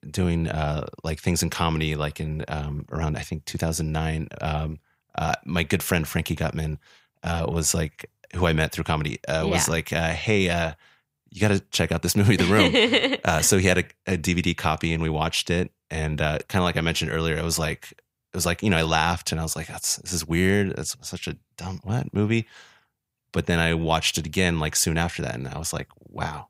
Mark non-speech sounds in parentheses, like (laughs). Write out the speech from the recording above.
doing uh, like things in comedy, like in um, around I think two thousand nine, um, uh, my good friend Frankie Gutman uh, was like, who I met through comedy, uh, yeah. was like, uh, "Hey, uh, you gotta check out this movie, The Room." (laughs) uh, so he had a, a DVD copy, and we watched it. And uh, kind of like I mentioned earlier, it was like it was like you know I laughed, and I was like, That's, "This is weird. It's such a dumb what movie." But then I watched it again, like soon after that, and I was like, "Wow,